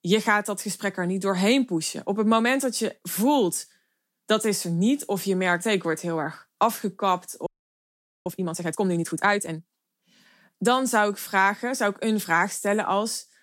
je gaat dat gesprek er niet doorheen pushen. Op het moment dat je voelt dat is er niet, of je merkt, hé, ik word heel erg afgekapt of iemand zegt het komt nu niet goed uit. En dan zou ik vragen, zou ik een vraag stellen als: